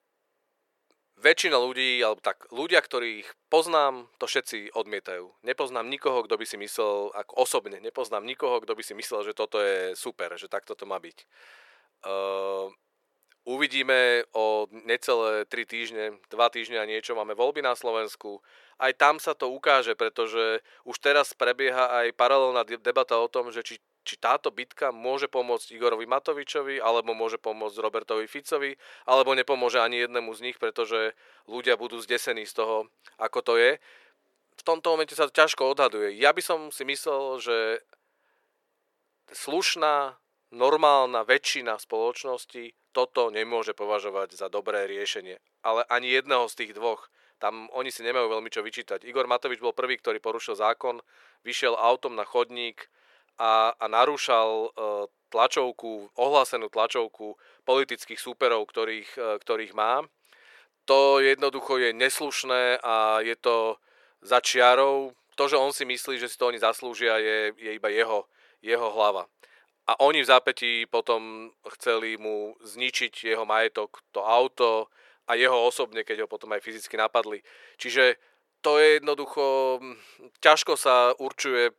Väčšina ľudí, alebo tak ľudia, ktorých poznám, to všetci odmietajú. Nepoznám nikoho, kto by si myslel, ako osobne, nepoznám nikoho, kto by si myslel, že toto je super, že takto to má byť. Uvidíme o necelé tri týždne, dva týždne a niečo, máme voľby na Slovensku. Aj tam sa to ukáže, pretože už teraz prebieha aj paralelná debata o tom, že či... Či táto bitka môže pomôcť Igorovi Matovičovi, alebo môže pomôcť Robertovi Ficovi, alebo nepomôže ani jednému z nich, pretože ľudia budú zdesení z toho, ako to je. V tomto momente sa to ťažko odhaduje. Ja by som si myslel, že slušná, normálna väčšina spoločnosti toto nemôže považovať za dobré riešenie. Ale ani jedného z tých dvoch, tam oni si nemajú veľmi čo vyčítať. Igor Matovič bol prvý, ktorý porušil zákon, vyšiel autom na chodník. A, a narúšal tlačovku, ohlásenú tlačovku politických súperov, ktorých, ktorých má. To jednoducho je neslušné a je to. Za čiarou. to, že on si myslí, že si to oni zaslúžia, je, je iba jeho, jeho hlava. A oni v zápetí potom chceli mu zničiť jeho majetok to Auto a jeho osobne, keď ho potom aj fyzicky napadli. Čiže. To je jednoducho, ťažko sa určuje,